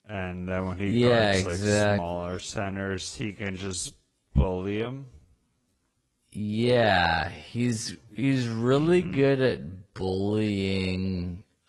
And then when he yeah, guards like exactly. smaller centers, he can just bully him? Yeah, he's he's really Mm -hmm. good at bullying, uh,